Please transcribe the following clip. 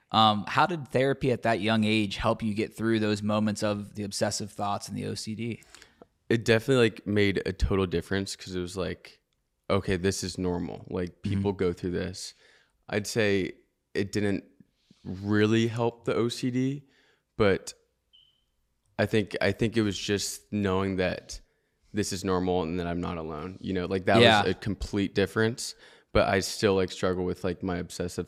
um how did therapy at that young age help you get through those moments of the obsessive thoughts and the ocd it definitely like made a total difference because it was like okay this is normal like people mm-hmm. go through this i'd say it didn't really help the ocd but I think I think it was just knowing that this is normal and that I'm not alone. You know, like that yeah. was a complete difference. But I still like struggle with like my